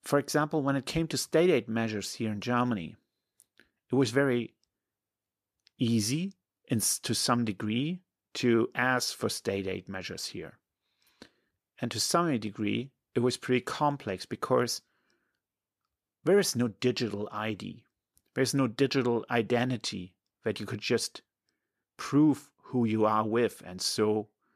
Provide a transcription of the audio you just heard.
For example, when it came to state aid measures here in Germany, it was very easy and to some degree to ask for state aid measures here. And to some degree, it was pretty complex because there is no digital ID. There's no digital identity that you could just prove who you are with. And so,